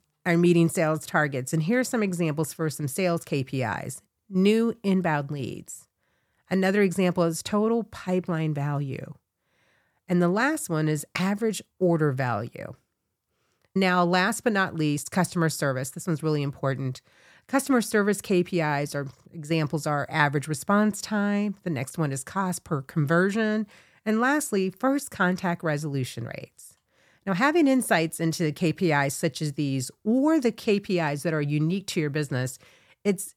are meeting sales targets. And here are some examples for some sales KPIs new inbound leads. Another example is total pipeline value. And the last one is average order value. Now, last but not least, customer service. This one's really important. Customer service KPIs or examples are average response time. The next one is cost per conversion. And lastly, first contact resolution rates. Now having insights into KPIs such as these or the KPIs that are unique to your business, it's,